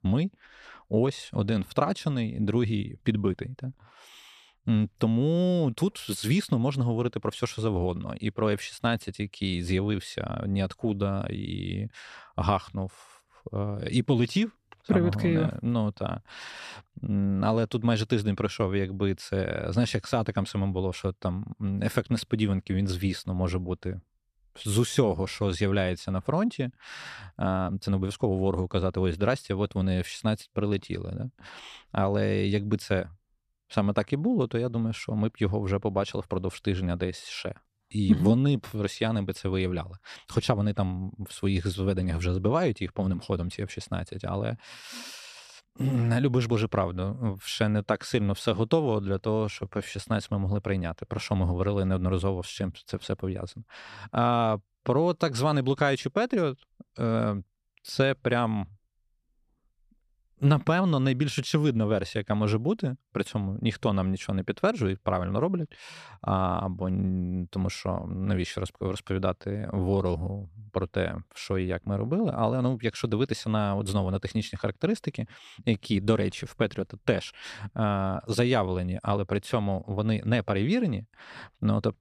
ми, ось, один втрачений, другий підбитий. Так? Тому тут, звісно, можна говорити про все, що завгодно. І про F16, який з'явився ніядку, і гахнув і полетів. Києва. Ну, ну та. Але тут майже тиждень пройшов, якби це. Знаєш, як сатикам саме було, що там ефект несподіванки, він, звісно, може бути з усього, що з'являється на фронті. Це не обов'язково ворогу казати: ось, здрасті, от вони в 16 прилетіли. Да? Але якби це саме так і було, то я думаю, що ми б його вже побачили впродовж тижня, десь ще. І вони б, росіяни би це виявляли. Хоча вони там в своїх зведеннях вже збивають їх повним ходом, ці F-16. Але любиш Боже, правду, ще не так сильно все готово для того, щоб F-16 ми могли прийняти. Про що ми говорили неодноразово, з чим це все пов'язано. А, Про так званий блукаючий Петріот, е, це прям. Напевно, найбільш очевидна версія, яка може бути. При цьому ніхто нам нічого не підтверджує, правильно роблять, або тому, що навіщо розповідати ворогу про те, що і як ми робили. Але ну якщо дивитися на от знову на технічні характеристики, які, до речі, в Петріоти теж заявлені, але при цьому вони не перевірені. Ну